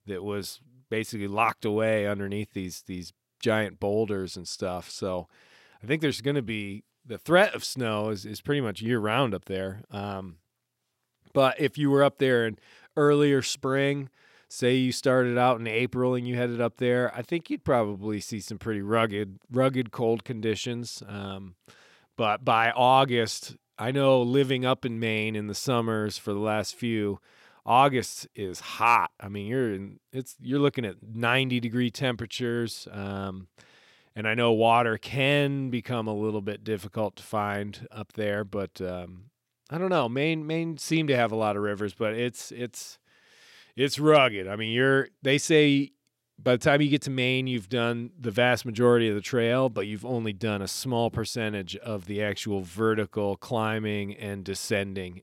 that was basically locked away underneath these these giant boulders and stuff so I think there's gonna be the threat of snow is, is pretty much year-round up there um, but if you were up there in earlier spring say you started out in April and you headed up there I think you'd probably see some pretty rugged rugged cold conditions um, but by August, I know living up in Maine in the summers for the last few August is hot. I mean, you're in, it's you're looking at ninety degree temperatures, um, and I know water can become a little bit difficult to find up there. But um, I don't know Maine. Maine seem to have a lot of rivers, but it's it's it's rugged. I mean, you're they say by the time you get to maine you've done the vast majority of the trail but you've only done a small percentage of the actual vertical climbing and descending